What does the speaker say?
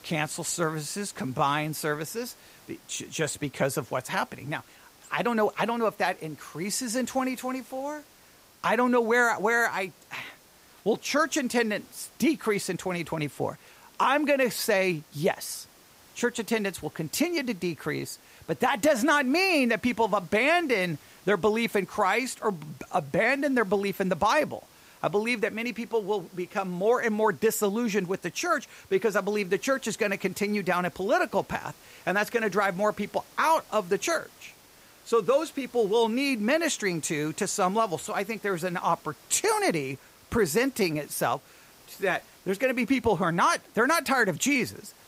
cancel services, combine services, be, ch- just because of what's happening. Now, I don't know. I don't know if that increases in 2024. I don't know where, where I will church attendance decrease in 2024. I'm going to say yes church attendance will continue to decrease but that does not mean that people have abandoned their belief in christ or b- abandoned their belief in the bible i believe that many people will become more and more disillusioned with the church because i believe the church is going to continue down a political path and that's going to drive more people out of the church so those people will need ministering to to some level so i think there's an opportunity presenting itself that there's going to be people who are not they're not tired of jesus